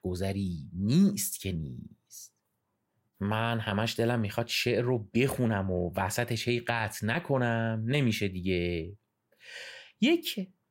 نیست که نیست من همش دلم میخواد شعر رو بخونم و وسطش هی قطع نکنم نمیشه دیگه یک